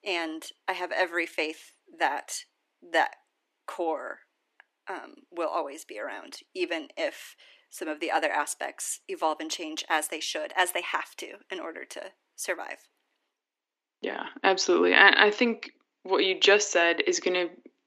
And I have every faith that that core um, will always be around, even if some of the other aspects evolve and change as they should, as they have to, in order to survive yeah, absolutely. I, I think what you just said is going to,